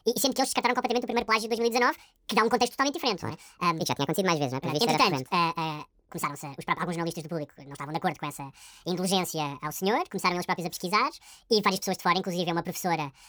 Sim, tá? sim. E sendo que eles descartaram completamente o primeiro plágio de 2019 que dá um contexto totalmente diferente. Claro. Né? E que já tinha acontecido mais vezes, né? por right. isso era Entretanto, uh, uh, começaram-se os próprios, alguns jornalistas do público não estavam de acordo com essa indulgência ao senhor, começaram eles próprios a pesquisar, e várias pessoas de fora, inclusive uma professora